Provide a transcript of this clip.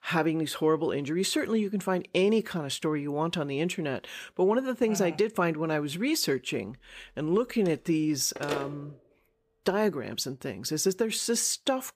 having these horrible injuries. Certainly, you can find any kind of story you want on the Internet. But one of the things uh, I did find when I was researching and looking at these um, diagrams and things is that there's this stuff